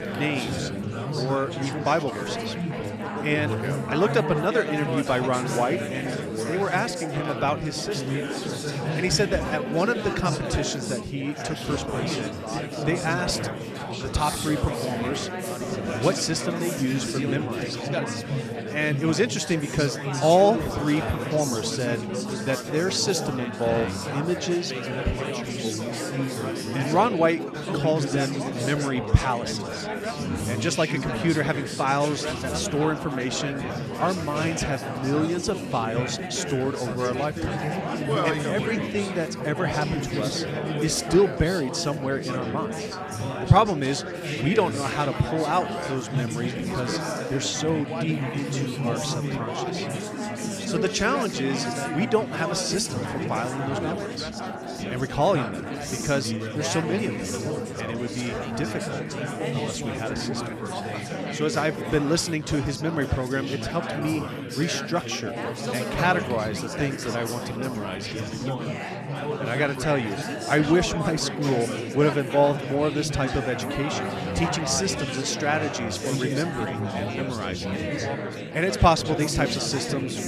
names or even Bible verses. And I looked up another interview by Ron White and they were asking him about his system. And he said that at one of the competitions that he took first place in, they asked the top three performers what system they used for memorizing. And it was interesting because all three performers said that their system involved images and pictures. And Ron White calls them memory palaces. And just like a computer having files that store information, our minds have millions of files stored over our lifetime. And everything that's ever happened to us is still buried somewhere in our mind. The problem is we don't know how to pull out those memories because they're so deep into our subconscious. So the challenge is we don't have a system for filing those memories and recalling them because there's so many of them and it would be difficult. Unless we had a system. So, as I've been listening to his memory program, it's helped me restructure and categorize the things that I want to memorize and remember. And I gotta tell you, I wish my school would have involved more of this type of education, teaching systems and strategies for remembering and memorizing. And it's possible these types of systems